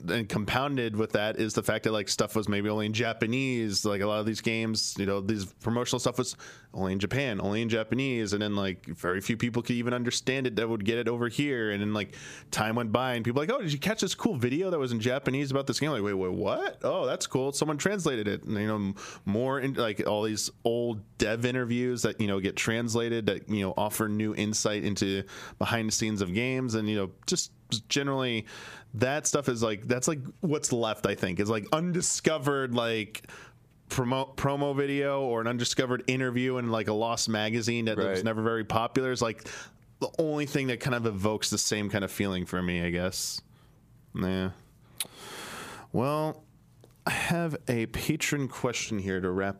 and compounded with that is the fact that, like, stuff was maybe only in Japanese. Like, a lot of these games, you know, these promotional stuff was. Only in Japan, only in Japanese. And then, like, very few people could even understand it that would get it over here. And then, like, time went by and people, were like, oh, did you catch this cool video that was in Japanese about this game? I'm like, wait, wait, what? Oh, that's cool. Someone translated it. And, you know, more in, like all these old dev interviews that, you know, get translated that, you know, offer new insight into behind the scenes of games. And, you know, just generally that stuff is like, that's like what's left, I think, is like undiscovered, like, promo promo video or an undiscovered interview in like a lost magazine that, right. that was never very popular is like the only thing that kind of evokes the same kind of feeling for me, I guess. Yeah. Well, I have a patron question here to wrap